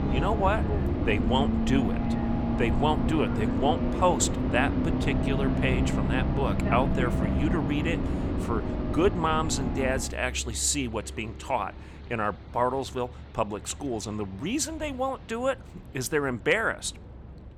You know what? They won't do it. They won't do it. They won't post that particular page from that book out there for you to read it, for good moms and dads to actually see what's being taught in our Bartlesville public schools. And the reason they won't do it is they're embarrassed.